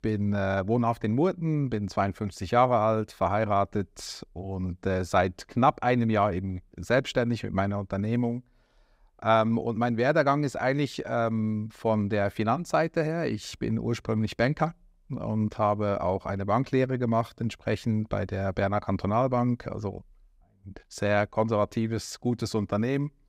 bin äh, wohne auf den Murten, bin 52 Jahre alt, verheiratet und äh, seit knapp einem Jahr eben selbstständig mit meiner Unternehmung. Ähm, und mein Werdegang ist eigentlich ähm, von der Finanzseite her. Ich bin ursprünglich Banker und habe auch eine Banklehre gemacht, entsprechend bei der Berner Kantonalbank. Also ein sehr konservatives, gutes Unternehmen.